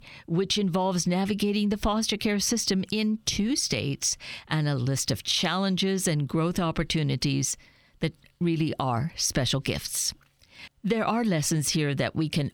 which involves navigating the foster care system in two states and a list of challenges and growth opportunities that really are special gifts. There are lessons here that we can